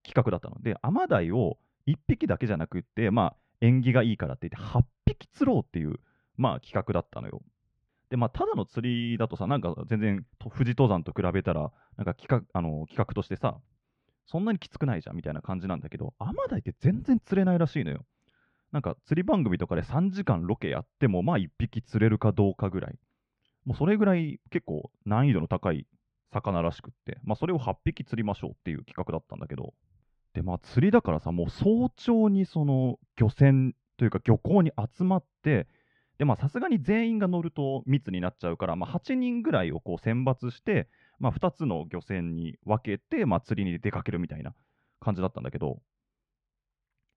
企画だったので、アマダイを1匹だけじゃなくって、まあ、縁起がいいからって言って、8匹釣ろうっていう、まあ、企画だったのよ。で、まあ、ただの釣りだとさ、なんか全然富士登山と比べたら、なんか企画、あの企画としてさ、そんなにきつくないじゃんみたいな感じなんだけど、アマダイって全然釣れないらしいのよ。なんか釣り番組とかで3時間ロケやっても、ま、あ1匹釣れるかどうかぐらい。もうそれぐらい結構難易度の高い魚らしくって、まあ、それを8匹釣りましょうっていう企画だったんだけど。で、まあ、釣りだからさ、もう早朝にその漁船というか漁港に集まって、で、まあ、さすがに全員が乗ると密になっちゃうから、まあ、8人ぐらいをこう選抜して、まあ、2つの漁船に分けて、まあ、釣りに出かけるみたいな感じだったんだけど